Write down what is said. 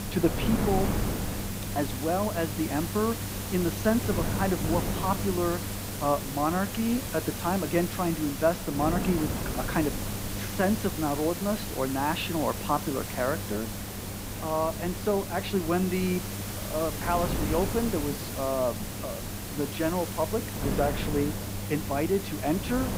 to the people as well as the emperor in the sense of a kind of more popular uh, monarchy at the time again trying to invest the monarchy with a kind of sense of narodnost or national or popular character uh, and so actually when the uh, palace reopened there was uh, uh, the general public was actually invited to enter